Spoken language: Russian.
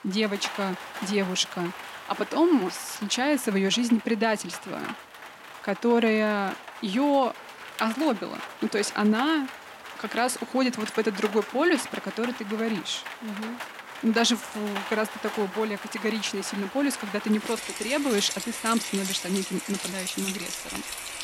девочка, девушка. А потом случается в ее жизни предательство, которое ее озлобило. Ну, то есть она... Как раз уходит вот в этот другой полюс, про который ты говоришь, угу. даже в гораздо такой более категоричный сильный полюс, когда ты не просто требуешь, а ты сам становишься неким нападающим агрессором.